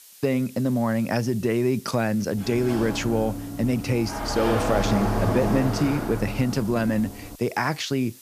Thing in the morning as a daily cleanse, a daily ritual, and they taste so refreshing. A bit minty with a hint of lemon, they actually